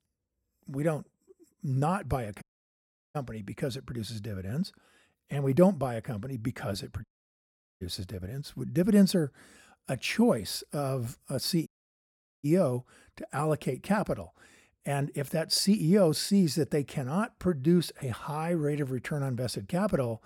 we don't not buy a company because it produces dividends and we don't buy a company because it produces dividends. Dividends are a choice of a CEO to allocate capital and if that CEO sees that they cannot produce a high rate of return on invested capital